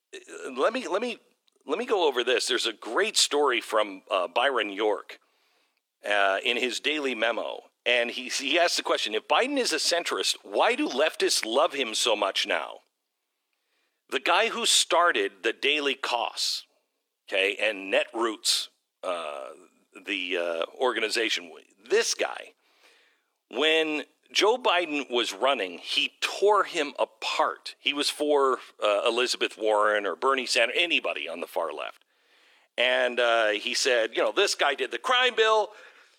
Let me let me let me go over this. There's a great story from uh, Byron York. Uh, in his daily memo, and he, he asked the question, if Biden is a centrist, why do leftists love him so much now? The guy who started the Daily Kos okay, and Netroots, uh, the uh, organization, this guy, when Joe Biden was running, he tore him apart. He was for uh, Elizabeth Warren or Bernie Sanders, anybody on the far left. And uh, he said, you know, this guy did the crime bill.